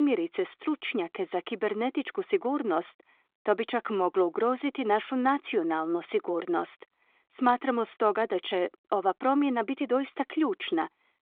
stručnjake za kibernetičku sigurnost, to bi čak moglo ugroziti našu nacionalnu sigurnost smatramo stoga da će ova promjena biti doista ključna